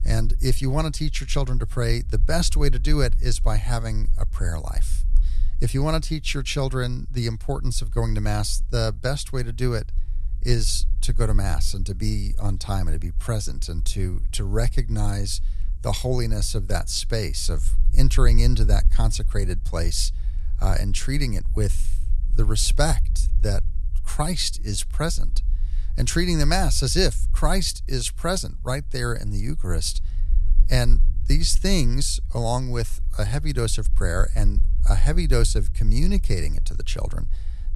And if you want to teach your children to pray, the best way to do it is by having a prayer life. If you want to teach your children the importance of going to mass, the best way to do it is to go to mass and to be on time and to be present and to, to recognize the holiness of that space of Entering into that consecrated place uh, and treating it with the respect that Christ is present and treating the Mass as if Christ is present right there in the Eucharist. And these things, along with a heavy dose of prayer and a heavy dose of communicating it to the children,